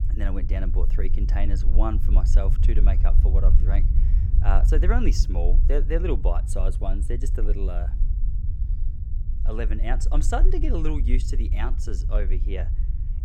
And then I went down and bought three containers one for myself, two to make up for what I've drank. Uh, so, they're only small, they're, they're little bite sized ones. They're just a little uh, 11 ounce. I'm starting to get a little used to the ounces over here.